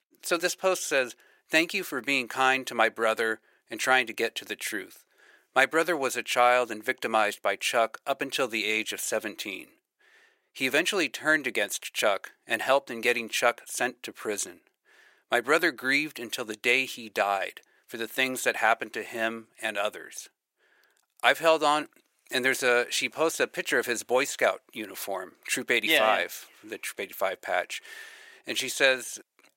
So, this post says, Thank you for being kind to my brother and trying to get to the truth. My brother was a child and victimized by Chuck up until the age of 17. He eventually turned against Chuck and helped in getting Chuck sent to prison. My brother grieved until the day he died for the things that happened to him and others. I've held on, and there's a she posts a picture of his Boy Scout uniform, Troop 85, yeah, yeah. the Troop 85 patch. And she says,